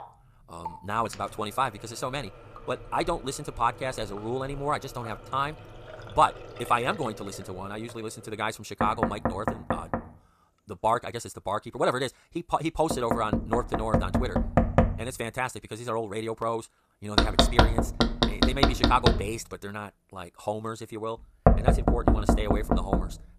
Um, now it's about twenty-five because there's so many, but. I don't listen to podcasts as a rule anymore. I just don't have time. But if I am going to listen to one, I usually listen to the guys from Chicago, Mike North and uh, the Bark, I guess it's the Barkeeper, whatever it is. He, he posted over on North to North on Twitter. And it's fantastic because these are old radio pros. You know, they have experience. They may be Chicago based, but they're not, like homers, if you will. And that's important. You want to stay away from the homers.